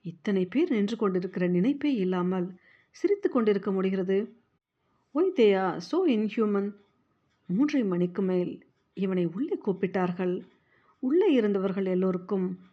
இத்தனை பேர் நின்று கொண்டிருக்கிற நினைப்பே இல்லாமல் சிரித்து கொண்டிருக்க முடிகிறது ஆ சோ இன்ஹ்யூமன் மூன்றை மணிக்கு மேல் இவனை உள்ளே கூப்பிட்டார்கள் உள்ளே இருந்தவர்கள் எல்லோருக்கும்